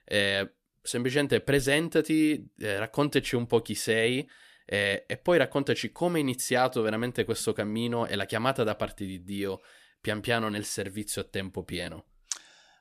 Eh, Semplicemente presentati, eh, raccontaci un po' chi sei eh, e poi raccontaci come è iniziato veramente questo cammino e la chiamata da parte di Dio pian piano nel servizio a tempo pieno.